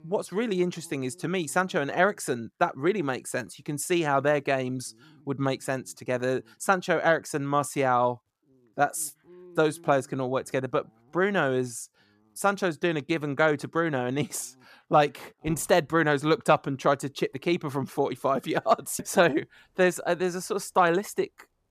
what's really interesting is to me Sancho and Eriksen, That really makes sense. You can see how their games would make sense together. Sancho, Eriksen, Martial, that's those players can all work together. But Bruno is Sancho's doing a give and go to Bruno, and he's like instead Bruno's looked up and tried to chip the keeper from forty five yards. So there's a, there's a sort of stylistic